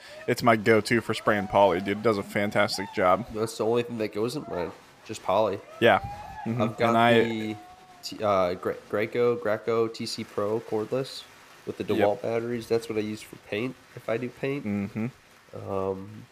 it's my go to for spraying poly, dude. It does a fantastic job. That's the only thing that goes in mine. Just poly. Yeah. Mm-hmm. I've got and the I, uh Graco T C Pro cordless with the DeWalt yep. batteries. That's what I use for paint if I do paint. Mm-hmm. Um,